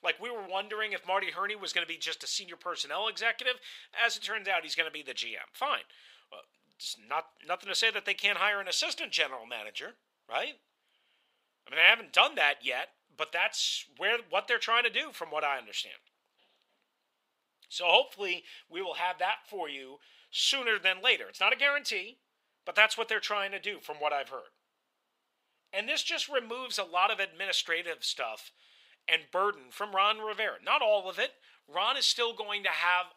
Like we were wondering if Marty Herney was going to be just a senior personnel executive. As it turns out, he's going to be the GM. Fine. Well, it's not nothing to say that they can't hire an assistant general manager, right? I mean, I haven't done that yet, but that's where what they're trying to do, from what I understand. So hopefully we will have that for you sooner than later. It's not a guarantee, but that's what they're trying to do, from what I've heard. And this just removes a lot of administrative stuff. And burden from Ron Rivera. Not all of it. Ron is still going to have